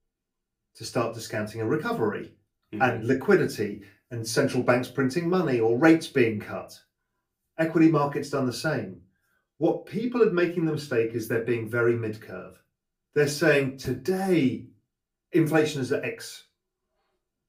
to start discounting a recovery, mm-hmm. and liquidity, and central banks printing money or rates being cut. Equity markets done the same. What people are making the mistake is they're being very mid curve. They're saying today inflation is at X. But